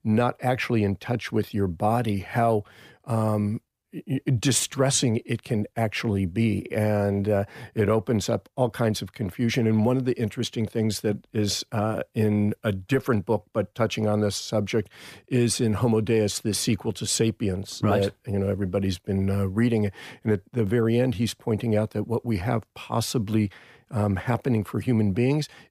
not actually in touch with your body, how. Um, distressing it can actually be and uh, it opens up all kinds of confusion and one of the interesting things that is uh, in a different book but touching on this subject is in homo deus the sequel to sapiens right that, you know everybody's been uh, reading it and at the very end he's pointing out that what we have possibly um, happening for human beings